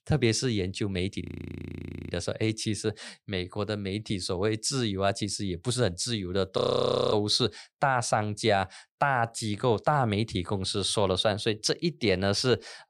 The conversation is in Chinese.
特别是研究媒体的时候，哎，其实美国的媒体所谓自由啊，其实也不是很自由。有的都是大商家、大机构、大媒体公司说了算，所以这一点呢是